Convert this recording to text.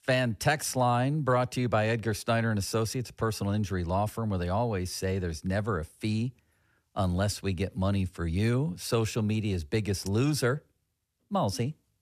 fan text line brought to you by edgar steiner and associates a personal injury law firm where they always say there's never a fee unless we get money for you social media's biggest loser malsy